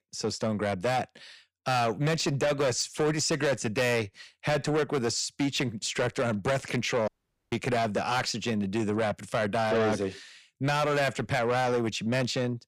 So Stone grabbed that. Uh mentioned Douglas 40 cigarettes a day, had to work with a speech instructor on breath control he could have the oxygen to do the rapid fire dialogue, Crazy. modeled after Pat Riley, which you mentioned.